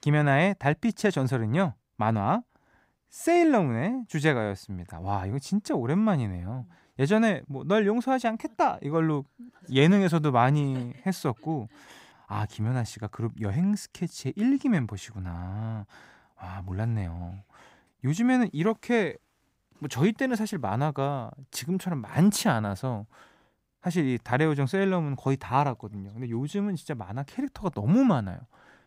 김연아의 '달빛의 전설'은요 만화 세일러문의 주제가였습니다. 와 이거 진짜 오랜만이네요. 예전에 뭐널 용서하지 않겠다 이걸로 예능에서도 많이 했었고 아 김연아 씨가 그룹 여행스케치의 일기 멤버시구나. 와 몰랐네요. 요즘에는 이렇게 뭐 저희 때는 사실 만화가 지금처럼 많지 않아서 사실 이 다래오정 세일러문 거의 다 알았거든요 근데 요즘은 진짜 만화 캐릭터가 너무 많아요